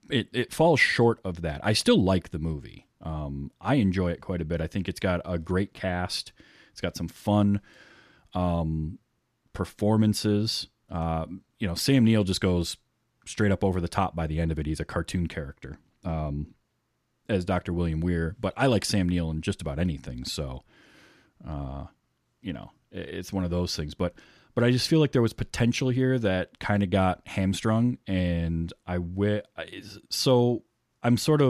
it, it falls short of that. I still like the movie. Um, I enjoy it quite a bit. I think it's got a great cast. It's got some fun, um, performances. Uh, you know, Sam Neill just goes straight up over the top by the end of it. He's a cartoon character, um, as Doctor William Weir. But I like Sam Neill in just about anything. So, uh, you know, it, it's one of those things. But but I just feel like there was potential here that kind of got hamstrung, and I w- so I'm sort